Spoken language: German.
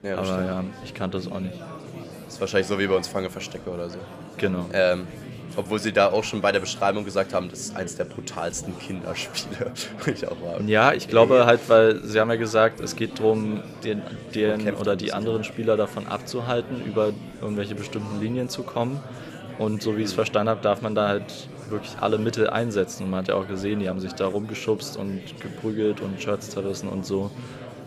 Ja, Aber versteck. ja, ich kannte es auch nicht. Das ist wahrscheinlich so wie bei uns Fange Verstecke oder so. Genau. Ähm, obwohl sie da auch schon bei der Beschreibung gesagt haben, das ist eins der brutalsten Kinderspiele, wo ich auch war. Okay. Ja, ich okay. glaube halt, weil sie haben ja gesagt, es geht darum, den, den oder die anderen Spieler davon abzuhalten, über irgendwelche bestimmten Linien zu kommen und so wie ich es mhm. verstanden habe darf man da halt wirklich alle Mittel einsetzen man hat ja auch gesehen die haben sich da rumgeschubst und geprügelt und Shirts zerrissen und so